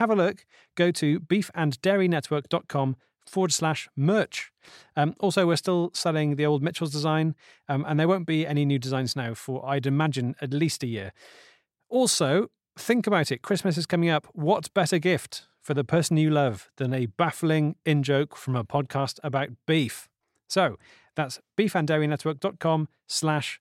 a look, go to beefanddairynetwork.com forward slash merch. Um, also, we're still selling the old Mitchell's design, um, and there won't be any new designs now for, I'd imagine, at least a year. Also, think about it Christmas is coming up. What better gift for the person you love than a baffling in joke from a podcast about beef? So that's beefanddairynetwork.com/slash